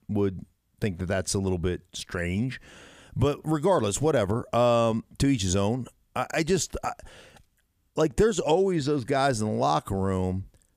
would think that that's a little bit strange but regardless, whatever. Um, to each his own. I, I just I, like there's always those guys in the locker room